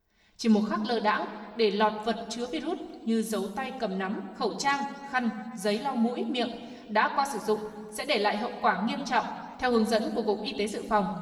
chỉ một khắc lơ đãng để lọt vật chứa virus như dấu tay cầm nắm khẩu trang khăn giấy lau mũi miệng đã qua sử dụng sẽ để lại hậu quả nghiêm trọng theo hướng dẫn của cục y tế dự phòng